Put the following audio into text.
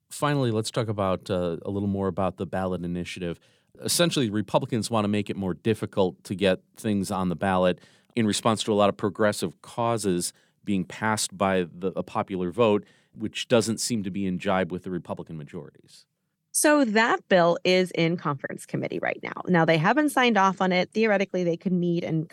Finally, let's talk about uh, a little more about the ballot initiative. Essentially, Republicans want to make it more difficult to get things on the ballot in response to a lot of progressive causes being passed by the, a popular vote, which doesn't seem to be in jibe with the Republican majorities. So that bill is in conference committee right now. Now they haven't signed off on it. Theoretically, they could meet and